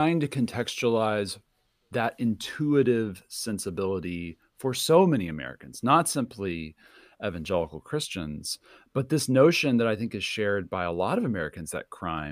to contextualize that intuitive sensibility for so many americans, not simply evangelical christians, but this notion that i think is shared by a lot of americans that